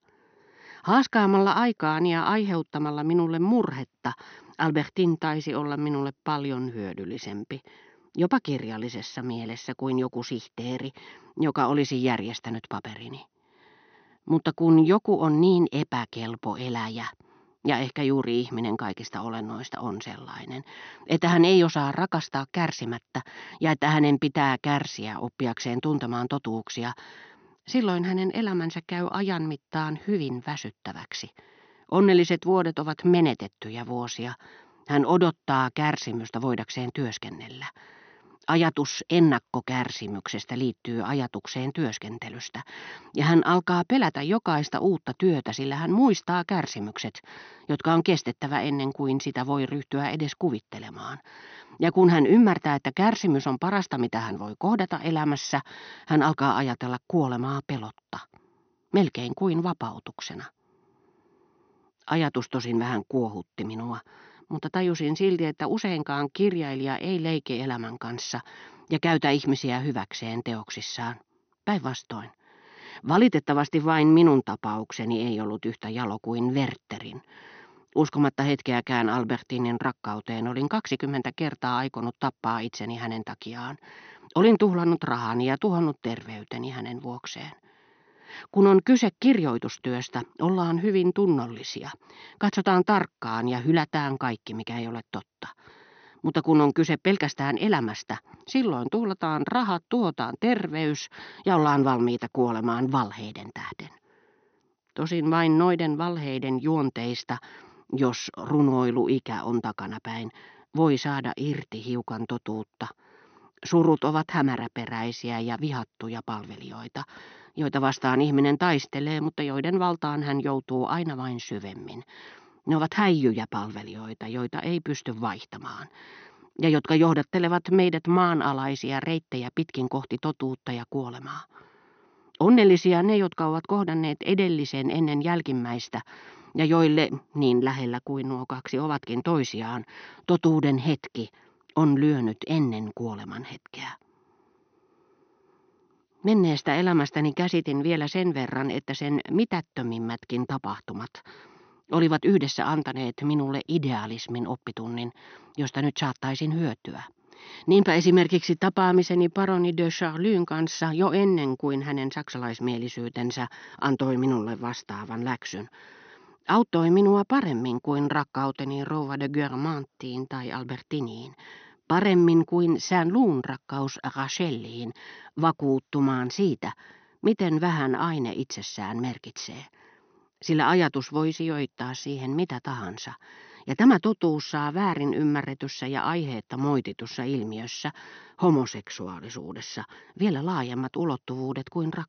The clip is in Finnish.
Haaskaamalla aikaani ja aiheuttamalla minulle murhetta, Albertin taisi olla minulle paljon hyödyllisempi. Jopa kirjallisessa mielessä kuin joku sihteeri, joka olisi järjestänyt paperini. Mutta kun joku on niin epäkelpo eläjä. Ja ehkä juuri ihminen kaikista olennoista on sellainen, että hän ei osaa rakastaa kärsimättä, ja että hänen pitää kärsiä oppiakseen tuntemaan totuuksia. Silloin hänen elämänsä käy ajan mittaan hyvin väsyttäväksi. Onnelliset vuodet ovat menetettyjä vuosia. Hän odottaa kärsimystä voidakseen työskennellä. Ajatus ennakkokärsimyksestä liittyy ajatukseen työskentelystä, ja hän alkaa pelätä jokaista uutta työtä, sillä hän muistaa kärsimykset, jotka on kestettävä ennen kuin sitä voi ryhtyä edes kuvittelemaan. Ja kun hän ymmärtää, että kärsimys on parasta, mitä hän voi kohdata elämässä, hän alkaa ajatella kuolemaa pelotta, melkein kuin vapautuksena. Ajatus tosin vähän kuohutti minua, mutta tajusin silti, että useinkaan kirjailija ei leike elämän kanssa ja käytä ihmisiä hyväkseen teoksissaan. Päinvastoin. Valitettavasti vain minun tapaukseni ei ollut yhtä jalo kuin Wertherin. Uskomatta hetkeäkään Albertinin rakkauteen olin 20 kertaa aikonut tappaa itseni hänen takiaan. Olin tuhlannut rahani ja tuhannut terveyteni hänen vuokseen. Kun on kyse kirjoitustyöstä, ollaan hyvin tunnollisia. Katsotaan tarkkaan ja hylätään kaikki, mikä ei ole totta. Mutta kun on kyse pelkästään elämästä, silloin tuulataan rahat, tuotaan terveys ja ollaan valmiita kuolemaan valheiden tähden. Tosin vain noiden valheiden juonteista, jos runoilu ikä on takanapäin, voi saada irti hiukan totuutta. Surut ovat hämäräperäisiä ja vihattuja palvelijoita, joita vastaan ihminen taistelee, mutta joiden valtaan hän joutuu aina vain syvemmin. Ne ovat häijyjä palvelijoita, joita ei pysty vaihtamaan ja jotka johdattelevat meidät maanalaisia reittejä pitkin kohti totuutta ja kuolemaa. Onnellisia ne, jotka ovat kohdanneet edellisen ennen jälkimmäistä ja joille, niin lähellä kuin nuo kaksi ovatkin toisiaan, totuuden hetki – on lyönyt ennen kuoleman hetkeä. Menneestä elämästäni käsitin vielä sen verran, että sen mitättömimmätkin tapahtumat olivat yhdessä antaneet minulle idealismin oppitunnin, josta nyt saattaisin hyötyä. Niinpä esimerkiksi tapaamiseni paroni de Charlyn kanssa jo ennen kuin hänen saksalaismielisyytensä antoi minulle vastaavan läksyn. Auttoi minua paremmin kuin rakkauteni Rouva de Germantiin tai Albertiniin paremmin kuin sään luun rakkaus Rachelliin vakuuttumaan siitä, miten vähän aine itsessään merkitsee. Sillä ajatus voi sijoittaa siihen mitä tahansa, ja tämä totuus saa väärin ymmärretyssä ja aiheetta moititussa ilmiössä, homoseksuaalisuudessa, vielä laajemmat ulottuvuudet kuin